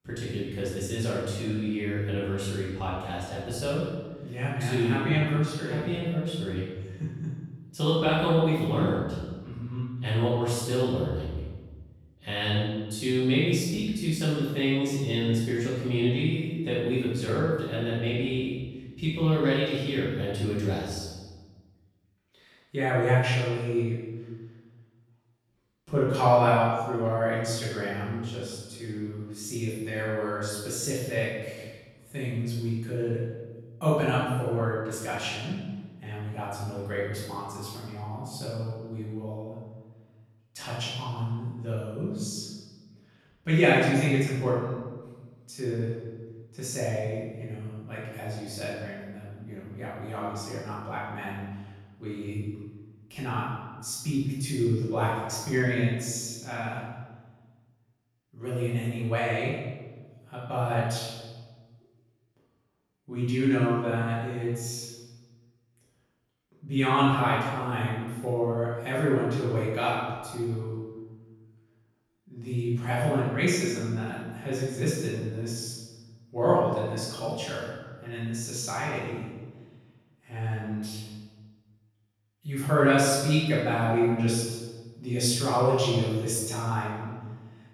particularly because this is our two year anniversary podcast episode. Yeah, man. To- Happy anniversary. Happy anniversary. to look back on what we've learned mm-hmm. and what we're still learning and to maybe speak to some of the things in the spiritual community that we've observed and that maybe. People are ready to hear and to address. Yeah, we actually put a call out through our Instagram just to see if there were specific things we could open up for discussion. And we got some really great responses from y'all. So we will touch on those. But yeah, I do think it's important to. To say, you know, like as you said, Brandon, that, you know, yeah, we obviously are not black men. We cannot speak to the black experience uh, really in any way. Uh, But we do know that it's beyond high time for everyone to wake up to the prevalent racism that has existed in this. World in this culture and in this society. And you've heard us speak about even just the astrology of this time